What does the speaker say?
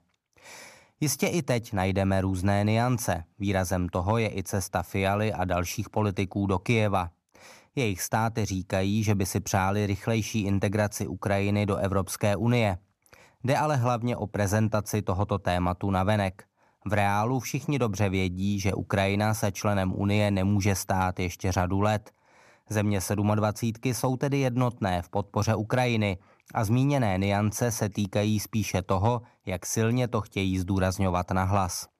Jistě i teď najdeme různé niance. Výrazem toho je i cesta Fialy a dalších politiků do Kyjeva. Jejich státy říkají, že by si přáli rychlejší integraci Ukrajiny do Evropské unie. Jde ale hlavně o prezentaci tohoto tématu navenek. V reálu všichni dobře vědí, že Ukrajina se členem unie nemůže stát ještě řadu let. Země 27 jsou tedy jednotné v podpoře Ukrajiny, a zmíněné niance se týkají spíše toho, jak silně to chtějí zdůrazňovat na hlas.